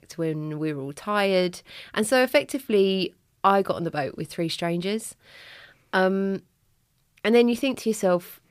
when we were all tired. And so, effectively, I got on the boat with three strangers. Um and then you think to yourself